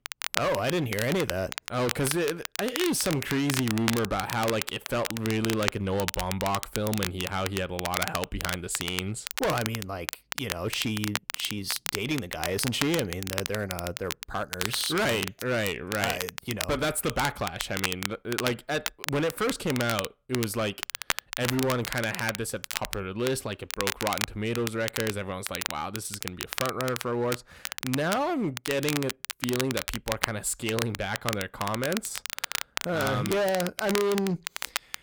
Oh, I didn't hear any of that. Oh, because it, it is some crazy rumor about how like it felt really like a Noah Baumbach film and he how he had a lot of help behind the scenes. Well, I mean, like, you know, she she's dating the guy, isn't she? I mean, they're, they're in a they're partners. Right, and, right, right. Uh, you know, but that's the backlash. I mean, like at when it first came out, it was like everyone kind of had this at the top of the list, like it broke Rotten Tomatoes records. Everyone's like, wow, this is going to be a frontrunner for awards. Now I'm getting it. Feeling that people are kind of scaling back on their comments, uh, um, yeah. I mean,